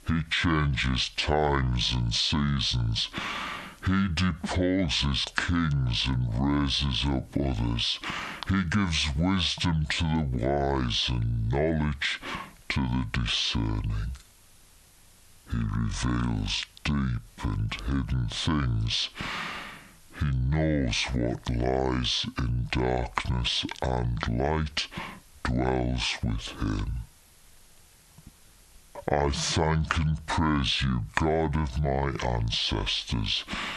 He changes times and seasons. He deposes kings and raises up others. He gives wisdom to the wise and knowledge to the discerning. He reveals deep and hidden things. He knows what lies in darkness, and light dwells with him. I thank and praise you, God of my ancestors.